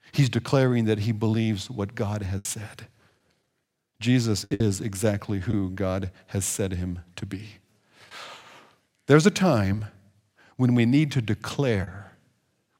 He's declaring that he believes what God has said. Jesus is exactly who God has said him to be. There's a time when we need to declare,